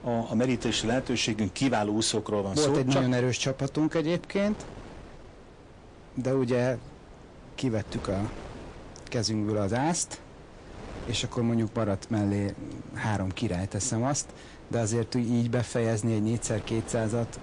a, a merítési lehetőségünk, kiváló úszókról van Volt szó. Volt egy csak... nagyon erős csapatunk egyébként, de ugye kivettük a kezünkből az ázt és akkor mondjuk maradt mellé három király teszem azt, de azért úgy így befejezni egy négyszer kétszázat,